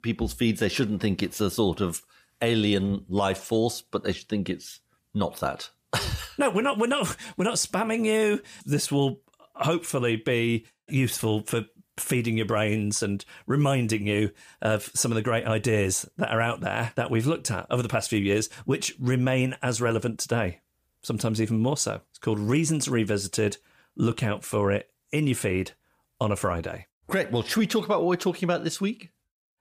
people's feeds they shouldn't think it's a sort of alien life force, but they should think it's not that. no, we're not we're not we're not spamming you. This will hopefully be useful for Feeding your brains and reminding you of some of the great ideas that are out there that we've looked at over the past few years, which remain as relevant today, sometimes even more so. It's called Reasons Revisited. Look out for it in your feed on a Friday. Great. Well, should we talk about what we're talking about this week?